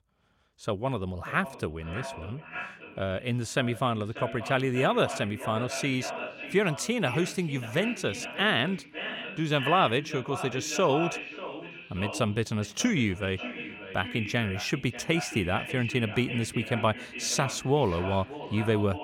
So one of them will have to win this one. Uh, in the semi-final of the Coppa Italia, the other semi-final sees Fiorentina hosting Juventus and... Dusan Vlahovic, who of course they just sold, amid some bitterness, to Juve back in January. Should be tasty, that. Fiorentina beaten this weekend by Sassuolo, while Juve